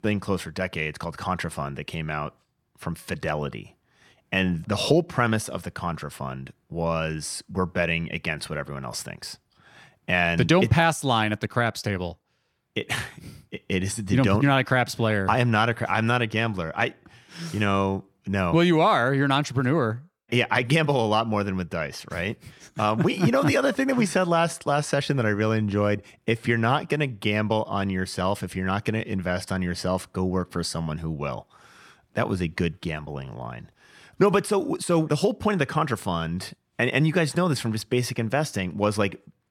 been closed for decades called Contra Fund that came out from Fidelity. And the whole premise of the Contra Fund was we're betting against what everyone else thinks. And the don't it, pass line at the craps table. It, it is, the you don't, don't, you're not a craps player. I am not a, I'm not a gambler. I, you know, no. Well, you are. You're an entrepreneur. Yeah, I gamble a lot more than with dice, right? Um, we, you know, the other thing that we said last last session that I really enjoyed: if you're not going to gamble on yourself, if you're not going to invest on yourself, go work for someone who will. That was a good gambling line. No, but so so the whole point of the contra fund, and and you guys know this from just basic investing, was like.